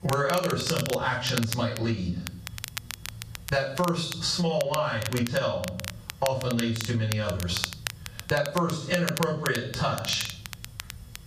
where other simple actions might lead. That first small lie we tell often leads to many others. That first inappropriate touch.